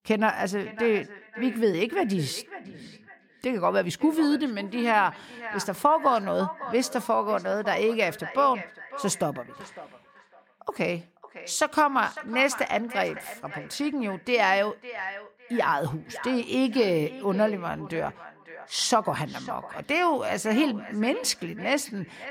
kender, altså det, vi ved ikke, hvad de... Det kan godt være, at vi skulle vide det, men de her, hvis der foregår noget, hvis der foregår noget, der ikke er efter bogen, så stopper vi det. Okay, så kommer næste angreb fra politikken jo, det er jo i eget hus. Det er ikke underleverandør. Så går han amok. Og det er jo altså helt menneskeligt næsten,